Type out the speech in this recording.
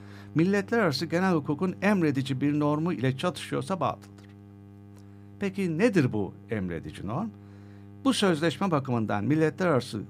Milletler arası genel hukukun emredici bir normu ile çatışıyorsa batıldır. Peki nedir bu emredici norm? Bu sözleşme bakımından milletler arası